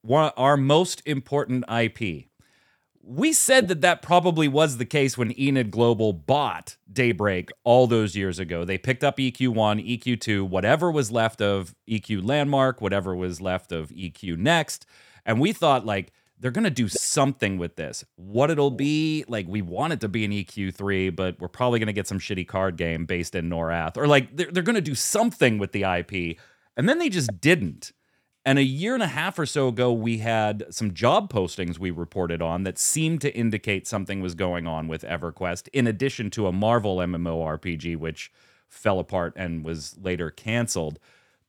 one our most important IP. We said that that probably was the case when Enid Global bought Daybreak all those years ago. They picked up EQ1, EQ2, whatever was left of EQ Landmark, whatever was left of EQ Next. And we thought, like, they're gonna do something with this. What it'll be, like, we want it to be an EQ3, but we're probably gonna get some shitty card game based in Norath. Or, like, they're, they're gonna do something with the IP. And then they just didn't. And a year and a half or so ago, we had some job postings we reported on that seemed to indicate something was going on with EverQuest, in addition to a Marvel MMORPG, which fell apart and was later canceled.